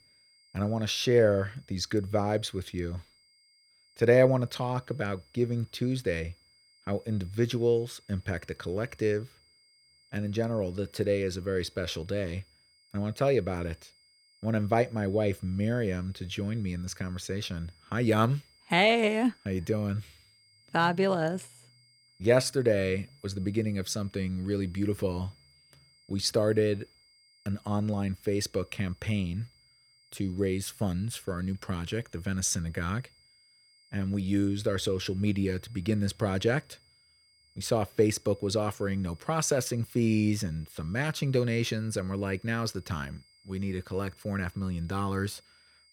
And I want to share these good vibes with you. Today I want to talk about Giving Tuesday, how individuals impact the collective. And in general, that today is a very special day. I want to tell you about it. I want to invite my wife Miriam to join me in this conversation. Hi, Yum. Hey. How you doing? Fabulous. Yesterday was the beginning of something really beautiful. We started an online Facebook campaign to raise funds for our new project, the Venice Synagogue. And we used our social media to begin this project. We saw Facebook was offering no processing fees and some matching donations. And we're like, now's the time. We need to collect $4.5 million